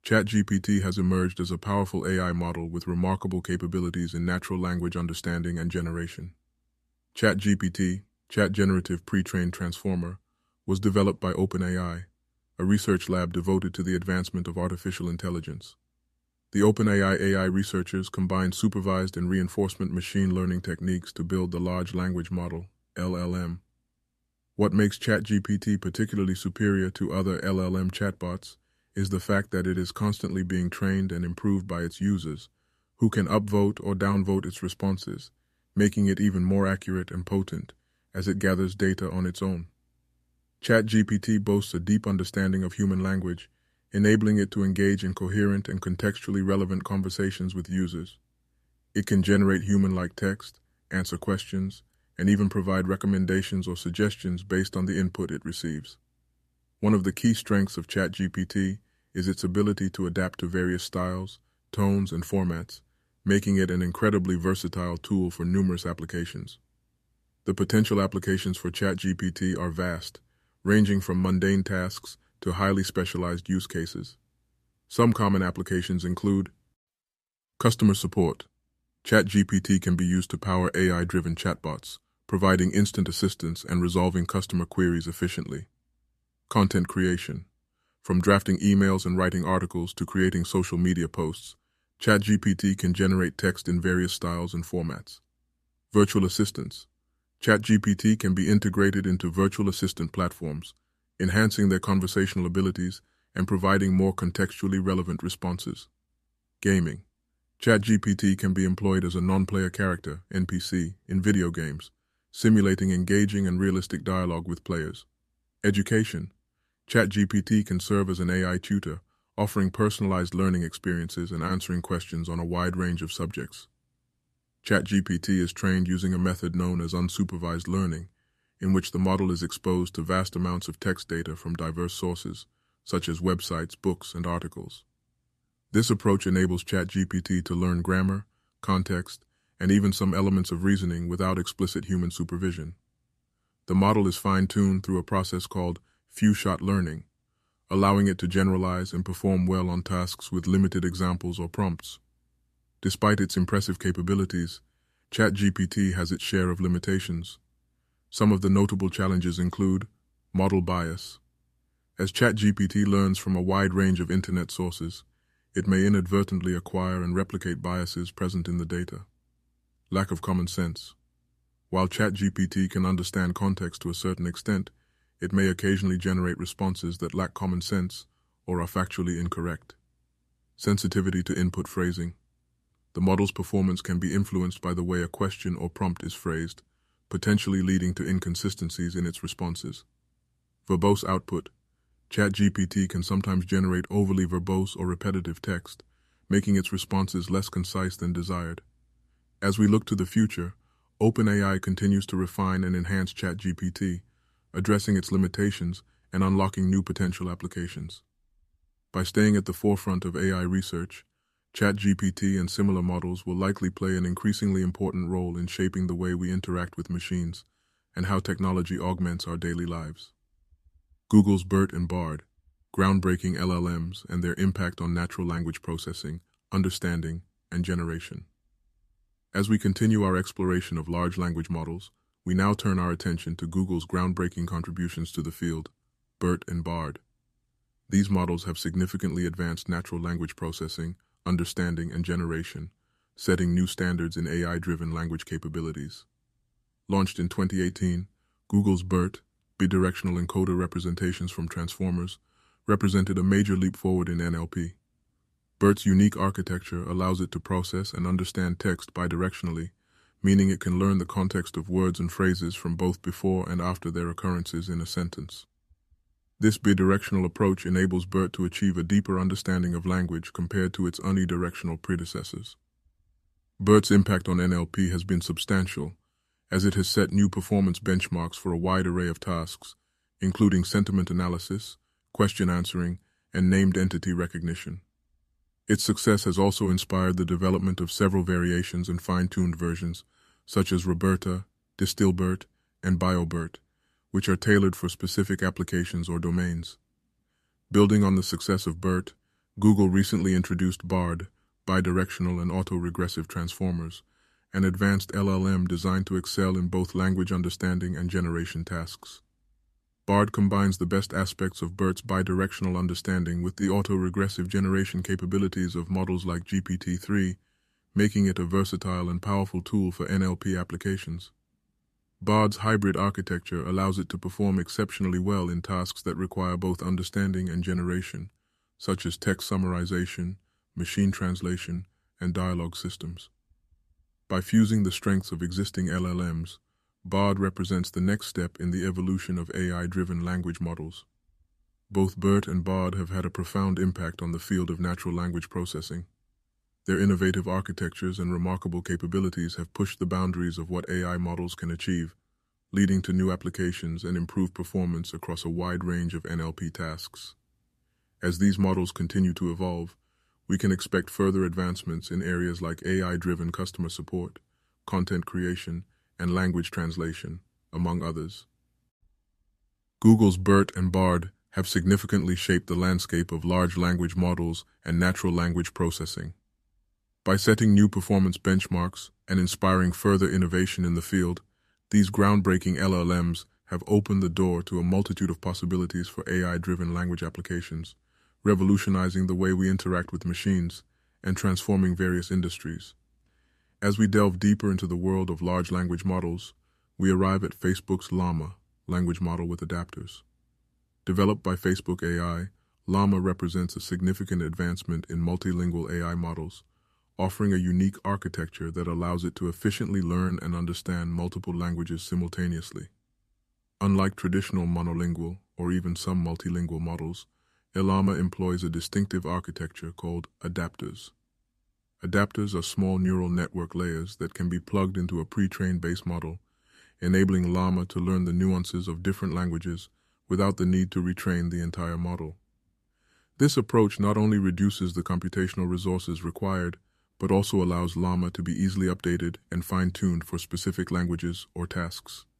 ChatGPT has emerged as a powerful AI model with remarkable capabilities in natural language understanding and generation. ChatGPT, Chat Generative Pre-trained Transformer, was developed by OpenAI, a research lab devoted to the advancement of artificial intelligence. The OpenAI AI researchers combined supervised and reinforcement machine learning techniques to build the large language model, LLM. What makes ChatGPT particularly superior to other LLM chatbots is the fact that it is constantly being trained and improved by its users, who can upvote or downvote its responses. Making it even more accurate and potent as it gathers data on its own. ChatGPT boasts a deep understanding of human language, enabling it to engage in coherent and contextually relevant conversations with users. It can generate human like text, answer questions, and even provide recommendations or suggestions based on the input it receives. One of the key strengths of ChatGPT is its ability to adapt to various styles, tones, and formats. Making it an incredibly versatile tool for numerous applications. The potential applications for ChatGPT are vast, ranging from mundane tasks to highly specialized use cases. Some common applications include Customer support ChatGPT can be used to power AI driven chatbots, providing instant assistance and resolving customer queries efficiently. Content creation from drafting emails and writing articles to creating social media posts. ChatGPT can generate text in various styles and formats. Virtual assistants. ChatGPT can be integrated into virtual assistant platforms, enhancing their conversational abilities and providing more contextually relevant responses. Gaming. ChatGPT can be employed as a non-player character (NPC) in video games, simulating engaging and realistic dialogue with players. Education. ChatGPT can serve as an AI tutor Offering personalized learning experiences and answering questions on a wide range of subjects. ChatGPT is trained using a method known as unsupervised learning, in which the model is exposed to vast amounts of text data from diverse sources, such as websites, books, and articles. This approach enables ChatGPT to learn grammar, context, and even some elements of reasoning without explicit human supervision. The model is fine tuned through a process called few shot learning. Allowing it to generalize and perform well on tasks with limited examples or prompts. Despite its impressive capabilities, ChatGPT has its share of limitations. Some of the notable challenges include model bias. As ChatGPT learns from a wide range of Internet sources, it may inadvertently acquire and replicate biases present in the data. Lack of common sense. While ChatGPT can understand context to a certain extent, it may occasionally generate responses that lack common sense or are factually incorrect. Sensitivity to input phrasing The model's performance can be influenced by the way a question or prompt is phrased, potentially leading to inconsistencies in its responses. Verbose output ChatGPT can sometimes generate overly verbose or repetitive text, making its responses less concise than desired. As we look to the future, OpenAI continues to refine and enhance ChatGPT. Addressing its limitations and unlocking new potential applications. By staying at the forefront of AI research, ChatGPT and similar models will likely play an increasingly important role in shaping the way we interact with machines and how technology augments our daily lives. Google's BERT and BARD, groundbreaking LLMs and their impact on natural language processing, understanding, and generation. As we continue our exploration of large language models, we now turn our attention to Google's groundbreaking contributions to the field, BERT and BARD. These models have significantly advanced natural language processing, understanding, and generation, setting new standards in AI driven language capabilities. Launched in 2018, Google's BERT, bidirectional encoder representations from transformers, represented a major leap forward in NLP. BERT's unique architecture allows it to process and understand text bidirectionally. Meaning it can learn the context of words and phrases from both before and after their occurrences in a sentence. This bidirectional approach enables BERT to achieve a deeper understanding of language compared to its unidirectional predecessors. BERT's impact on NLP has been substantial, as it has set new performance benchmarks for a wide array of tasks, including sentiment analysis, question answering, and named entity recognition. Its success has also inspired the development of several variations and fine tuned versions, such as Roberta, Distilbert, and Biobert, which are tailored for specific applications or domains. Building on the success of BERT, Google recently introduced BARD, bidirectional and autoregressive transformers, an advanced LLM designed to excel in both language understanding and generation tasks. BARD combines the best aspects of BERT's bi directional understanding with the autoregressive generation capabilities of models like GPT 3, making it a versatile and powerful tool for NLP applications. BARD's hybrid architecture allows it to perform exceptionally well in tasks that require both understanding and generation, such as text summarization, machine translation, and dialogue systems. By fusing the strengths of existing LLMs, BARD represents the next step in the evolution of AI-driven language models. Both BERT and BARD have had a profound impact on the field of natural language processing. Their innovative architectures and remarkable capabilities have pushed the boundaries of what AI models can achieve, leading to new applications and improved performance across a wide range of NLP tasks. As these models continue to evolve, we can expect further advancements in areas like AI-driven customer support, content creation, and language translation, among others. Google's BERT and BARD have significantly shaped the landscape of large language models and natural language processing. By setting new performance benchmarks and inspiring further innovation in the field, these groundbreaking LLMs have opened the door to a multitude of possibilities for AI driven language applications, revolutionizing the way we interact with machines and transforming various industries. As we delve deeper into the world of large language models, we arrive at Facebook's LAMA, language model with adapters. Developed by Facebook AI, LAMA represents a significant advancement in multilingual AI models, offering a unique architecture that allows it to efficiently learn and understand multiple languages simultaneously. Unlike traditional monolingual, or even some multilingual models, Elama employs a distinctive architecture called adapters. Adapters are small neural network layers that can be plugged into a pre trained base model, enabling LAMA to learn the nuances of different languages without the need to retrain the entire model. This approach not only reduces the computational resources required, but also allows LAMA to be easily updated and fine tuned for specific languages or tasks.